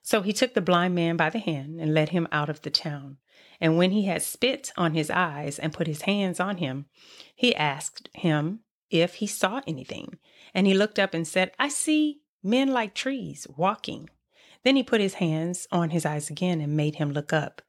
So he took the blind man by the hand and led him out of the town. And when he had spit on his eyes and put his hands on him, he asked him if he saw anything. And he looked up and said, I see men like trees walking. Then he put his hands on his eyes again and made him look up,